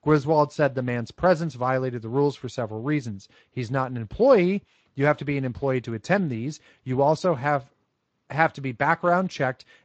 Griswold said the man's presence violated the rules for several reasons. He's not an employee. You have to be an employee to attend these. You also have have to be background checked